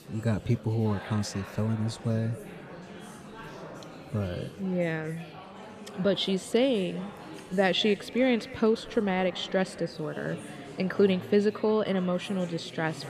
you got people who are constantly feeling this way, but yeah, but she's saying. That she experienced post traumatic stress disorder, including physical and emotional distress